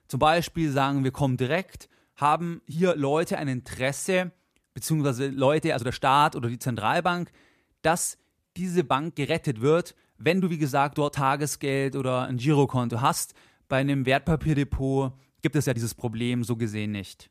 zum Beispiel sagen wir kommen direkt, haben hier Leute ein Interesse, beziehungsweise Leute, also der Staat oder die Zentralbank, dass diese Bank gerettet wird, wenn du, wie gesagt, dort Tagesgeld oder ein Girokonto hast. Bei einem Wertpapierdepot gibt es ja dieses Problem so gesehen nicht.